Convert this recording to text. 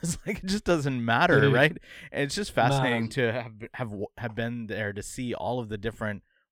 like it just doesn't matter, Dude. right? And it's just fascinating Man. to have have have been there to see all of the different